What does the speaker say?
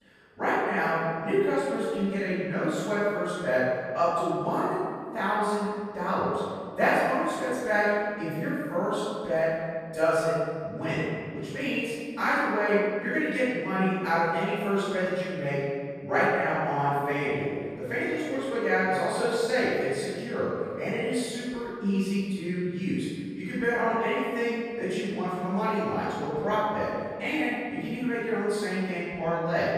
right now new customers can get a no sweat first bet up to $1,000. That's bonus bets back if your first bet doesn't win, which means either way you're going to get money out of any first bet that you make. Right now on FanDuel. The FanDuel Sportsbook app is also safe, it's secure, and it is super easy to use. You can bet on anything that you want from a money line to a prop bet, and you can even make your own same game parlay.